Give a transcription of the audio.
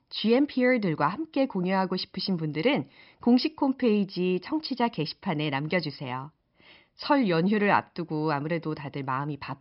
GMPR들과 함께 공유하고 싶으신 분들은 공식 홈페이지 청취자 게시판에 남겨주세요. 설 연휴를 앞두고 아무래도 다들 마음이